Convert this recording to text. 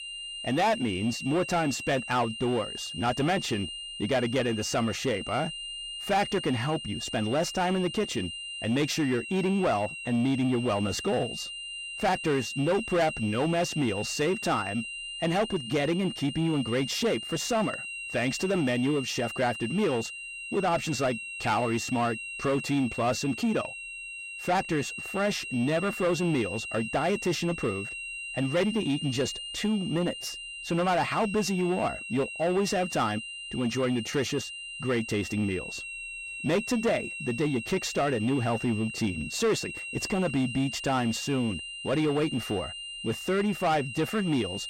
And that means more time spent outdoors, not to mention, you got to get into summer shape, huh? Factor can help you spend less time in the kitchen and make sure you're eating well and meeting your wellness goals. Factor's no prep, no mess meals save time and help with getting and keeping you in great shape for summer, thanks to the menu of chef crafted meals with options like Calorie Smart, Protein Plus, and Keto. Factor's fresh, never frozen meals are dietitian approved and ready to eat in just two minutes. So no matter how busy you are, you'll always have time. To enjoy nutritious, great tasting meals. Make today the day you kickstart a new healthy routine. Seriously, it's gonna be beach time soon. What are you waiting for? With 35 different meals